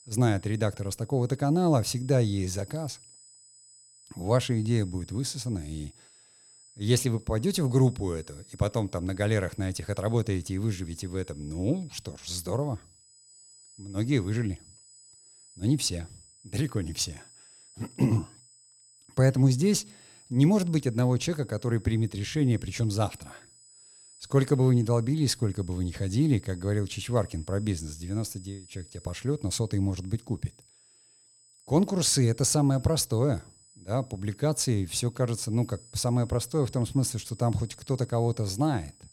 знает редактора с такого-то канала, всегда есть заказ, ваша идея будет высосана, и если вы пойдете в группу эту и потом там на галерах на этих отработаете и выживете в этом, ну что ж, здорово, многие выжили, но не все, далеко не все. Поэтому здесь не может быть одного человека, который примет решение, причем завтра. Сколько бы вы ни долбили, сколько бы вы ни ходили, как говорил Чичваркин про бизнес, 99 человек тебя пошлет, на сотый, может быть, купит. Конкурсы это самое простое. Да, публикации, все кажется, ну, как самое простое в том смысле, что там хоть кто-то кого-то знает.